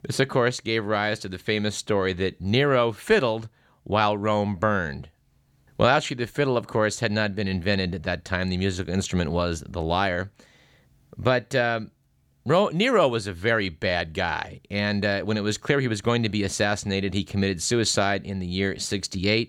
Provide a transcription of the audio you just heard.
This of course gave rise to the famous story that Nero fiddled while Rome burned. Well, actually the fiddle, of course, had not been invented at that time. The musical instrument was the lyre. But uh, Nero was a very bad guy, and uh, when it was clear he was going to be assassinated, he committed suicide in the year